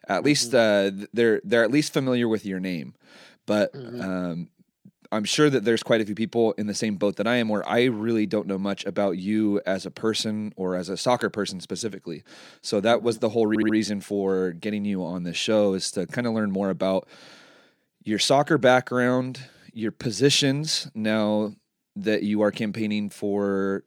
mm-hmm. least uh, they're they're at least familiar with your name, but. Mm-hmm. Um, I'm sure that there's quite a few people in the same boat that I am where I really don't know much about you as a person or as a soccer person specifically. So that was the whole reason for getting you on this show is to kind of learn more about your soccer background, your positions, now that you are campaigning for